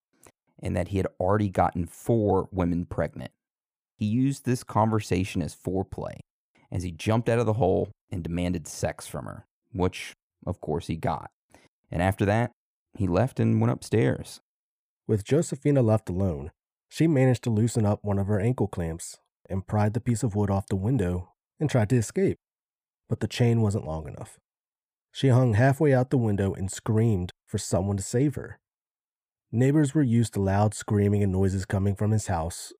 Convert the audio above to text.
And that he had already gotten four women pregnant. He used this conversation as foreplay as he jumped out of the hole and demanded sex from her, which, of course, he got. And after that, he left and went upstairs. With Josephina left alone, she managed to loosen up one of her ankle clamps and pried the piece of wood off the window and tried to escape. But the chain wasn't long enough. She hung halfway out the window and screamed for someone to save her. Neighbors were used to loud screaming and noises coming from his house,